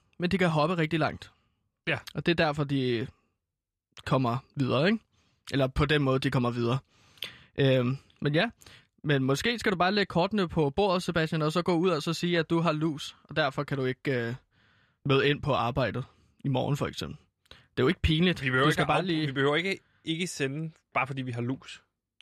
men de kan hoppe rigtig langt. Ja. Og det er derfor, de kommer videre, ikke? Eller på den måde, de kommer videre. Øhm, men ja. Men måske skal du bare lægge kortene på bordet, Sebastian, og så gå ud og så sige, at du har lus Og derfor kan du ikke øh, møde ind på arbejdet i morgen, for eksempel. Det er jo ikke pinligt. Vi behøver ikke... Du skal bare lige... Vi behøver ikke ikke sende, bare fordi vi har lus.